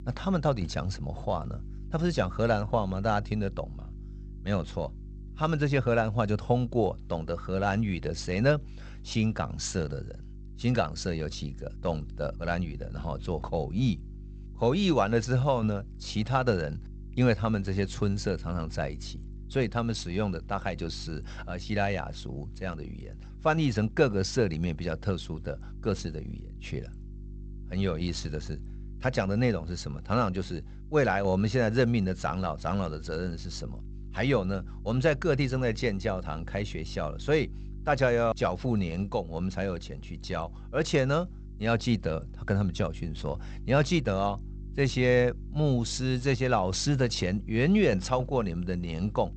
那他们到底讲什么话呢？他不是讲荷兰话吗？大家听得懂吗？没有错。他们这些荷兰话就通过懂得荷兰语的谁呢？新港社的人，新港社有几个懂得荷兰语的，然后做口译。口译完了之后呢，其他的人，因为他们这些村社常常在一起，所以他们使用的大概就是呃希拉雅族这样的语言，翻译成各个社里面比较特殊的各式的语言去了。很有意思的是，他讲的内容是什么？常常就是未来我们现在任命的长老，长老的责任是什么？还有呢，我们在各地正在建教堂、开学校了，所以大家要缴付年贡，我们才有钱去教。而且呢，你要记得，他跟他们教训说，你要记得哦，这些牧师、这些老师的钱远远超过你们的年贡，